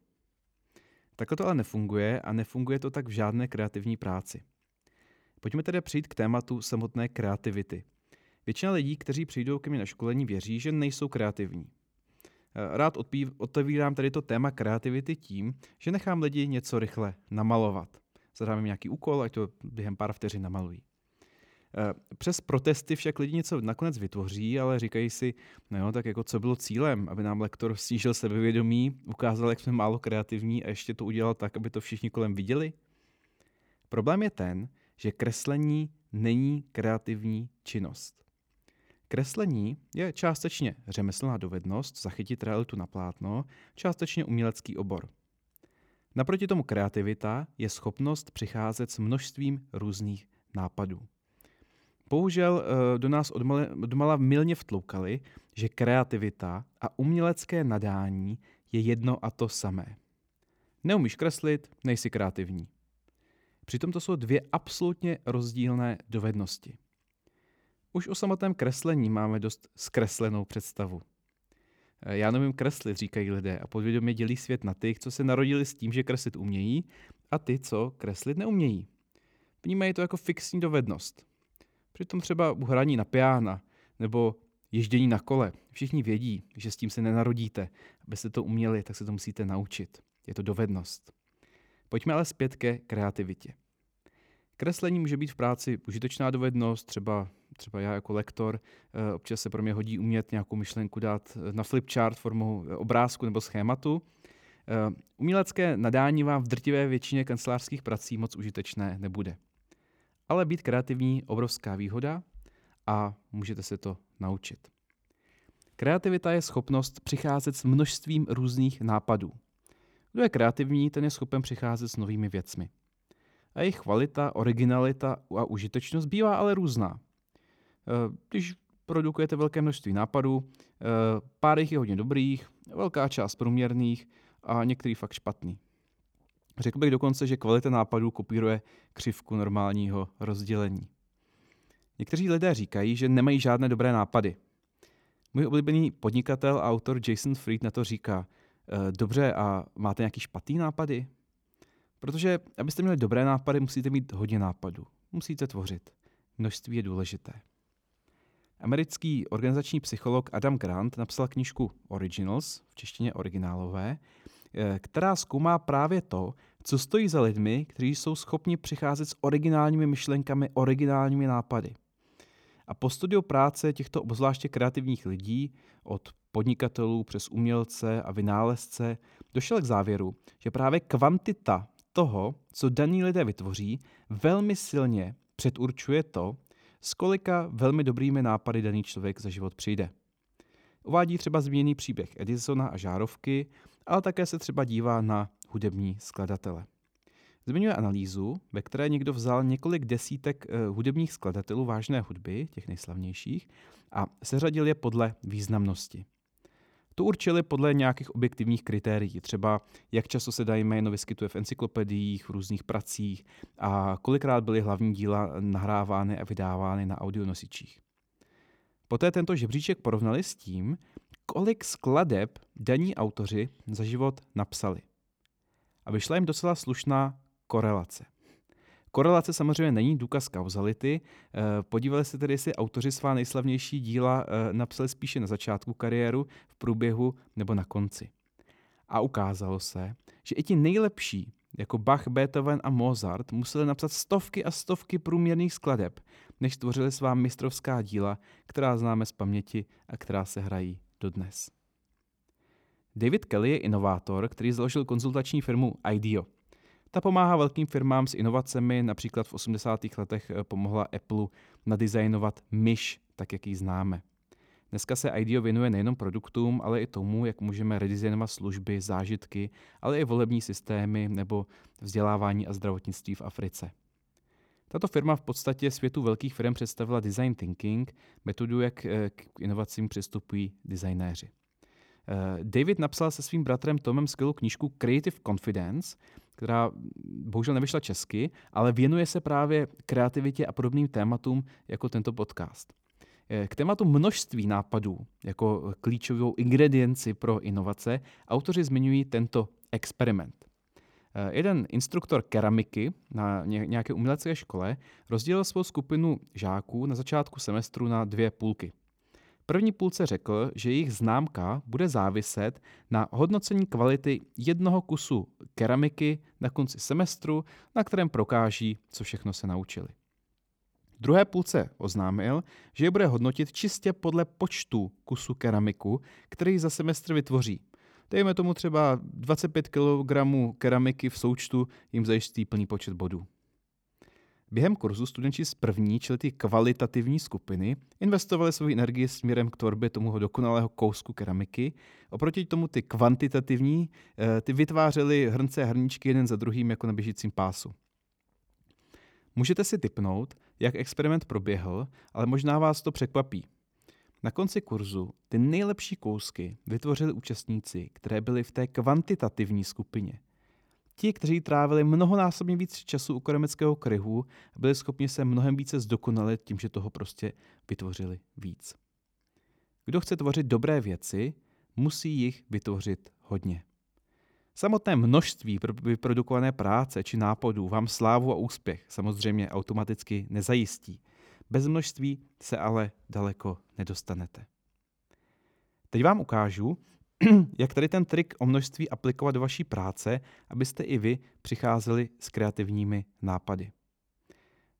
Takhle to ale nefunguje a nefunguje to tak v žádné kreativní práci. Pojďme tedy přijít k tématu samotné kreativity. Většina lidí, kteří přijdou ke mně na školení, věří, že nejsou kreativní. Rád odpív, otevírám tady to téma kreativity tím, že nechám lidi něco rychle namalovat. Zadám jim nějaký úkol, ať to během pár vteřin namalují. Přes protesty však lidi něco nakonec vytvoří, ale říkají si, no jo, tak jako co bylo cílem, aby nám lektor snížil sebevědomí, ukázal, jak jsme málo kreativní a ještě to udělal tak, aby to všichni kolem viděli. Problém je ten, že kreslení není kreativní činnost. Kreslení je částečně řemeslná dovednost zachytit realitu na plátno, částečně umělecký obor. Naproti tomu kreativita je schopnost přicházet s množstvím různých nápadů. Bohužel do nás odmala milně vtloukali, že kreativita a umělecké nadání je jedno a to samé. Neumíš kreslit, nejsi kreativní. Přitom to jsou dvě absolutně rozdílné dovednosti. Už o samotném kreslení máme dost zkreslenou představu. Já nevím kreslit, říkají lidé, a podvědomě dělí svět na ty, co se narodili s tím, že kreslit umějí, a ty, co kreslit neumějí. Vnímají to jako fixní dovednost. Přitom třeba u hraní na piána nebo ježdění na kole. Všichni vědí, že s tím se nenarodíte. Abyste to uměli, tak se to musíte naučit. Je to dovednost. Pojďme ale zpět ke kreativitě. Kreslení může být v práci užitečná dovednost, třeba, třeba já jako lektor. Občas se pro mě hodí umět nějakou myšlenku dát na flipchart formou obrázku nebo schématu. Umělecké nadání vám v drtivé většině kancelářských prací moc užitečné nebude. Ale být kreativní je obrovská výhoda a můžete se to naučit. Kreativita je schopnost přicházet s množstvím různých nápadů. Kdo je kreativní, ten je schopen přicházet s novými věcmi a jejich kvalita, originalita a užitečnost bývá ale různá. Když produkujete velké množství nápadů, pár jich je hodně dobrých, velká část průměrných a některý fakt špatný. Řekl bych dokonce, že kvalita nápadů kopíruje křivku normálního rozdělení. Někteří lidé říkají, že nemají žádné dobré nápady. Můj oblíbený podnikatel a autor Jason Fried na to říká, dobře, a máte nějaký špatný nápady? Protože abyste měli dobré nápady, musíte mít hodně nápadů. Musíte tvořit. Množství je důležité. Americký organizační psycholog Adam Grant napsal knižku Originals, v češtině originálové, která zkoumá právě to, co stojí za lidmi, kteří jsou schopni přicházet s originálními myšlenkami, originálními nápady. A po studiu práce těchto obzvláště kreativních lidí, od podnikatelů přes umělce a vynálezce, došel k závěru, že právě kvantita, toho, co daní lidé vytvoří, velmi silně předurčuje to, s kolika velmi dobrými nápady daný člověk za život přijde. Uvádí třeba změný příběh Edisona a žárovky, ale také se třeba dívá na hudební skladatele. Zmiňuje analýzu, ve které někdo vzal několik desítek hudebních skladatelů vážné hudby, těch nejslavnějších, a seřadil je podle významnosti. To určili podle nějakých objektivních kritérií, třeba jak často se dají jméno vyskytuje v encyklopediích v různých pracích a kolikrát byly hlavní díla nahrávány a vydávány na audionosičích. Poté tento žebříček porovnali s tím, kolik skladeb daní autoři za život napsali. A vyšla jim docela slušná korelace. Korelace samozřejmě není důkaz kauzality. Podívali se tedy, jestli autoři svá nejslavnější díla napsali spíše na začátku kariéru, v průběhu nebo na konci. A ukázalo se, že i ti nejlepší, jako Bach, Beethoven a Mozart, museli napsat stovky a stovky průměrných skladeb, než tvořili svá mistrovská díla, která známe z paměti a která se hrají dodnes. David Kelly je inovátor, který založil konzultační firmu IDEO, ta pomáhá velkým firmám s inovacemi, například v 80. letech pomohla Apple nadizajnovat myš, tak jak ji známe. Dneska se IDO věnuje nejenom produktům, ale i tomu, jak můžeme redesignovat služby, zážitky, ale i volební systémy nebo vzdělávání a zdravotnictví v Africe. Tato firma v podstatě světu velkých firm představila design thinking, metodu, jak k inovacím přistupují designéři. David napsal se svým bratrem Tomem skvělou knížku Creative Confidence, která bohužel nevyšla česky, ale věnuje se právě kreativitě a podobným tématům jako tento podcast. K tématu množství nápadů jako klíčovou ingredienci pro inovace autoři zmiňují tento experiment. Jeden instruktor keramiky na nějaké umělecké škole rozdělil svou skupinu žáků na začátku semestru na dvě půlky, první půlce řekl, že jejich známka bude záviset na hodnocení kvality jednoho kusu keramiky na konci semestru, na kterém prokáží, co všechno se naučili. Druhé půlce oznámil, že je bude hodnotit čistě podle počtu kusu keramiku, který za semestr vytvoří. Dejme tomu třeba 25 kg keramiky v součtu jim zajistí plný počet bodů, Během kurzu studenti z první, čili ty kvalitativní skupiny, investovali svou energii směrem k tvorbě tomu dokonalého kousku keramiky. Oproti tomu ty kvantitativní, ty vytvářely hrnce a hrničky jeden za druhým jako na běžícím pásu. Můžete si typnout, jak experiment proběhl, ale možná vás to překvapí. Na konci kurzu ty nejlepší kousky vytvořili účastníci, které byly v té kvantitativní skupině, Ti, kteří trávili mnohonásobně víc času u koremeckého kryhu, byli schopni se mnohem více zdokonalit tím, že toho prostě vytvořili víc. Kdo chce tvořit dobré věci, musí jich vytvořit hodně. Samotné množství pro vyprodukované práce či nápadů vám slávu a úspěch samozřejmě automaticky nezajistí. Bez množství se ale daleko nedostanete. Teď vám ukážu, jak tady ten trik o množství aplikovat do vaší práce, abyste i vy přicházeli s kreativními nápady?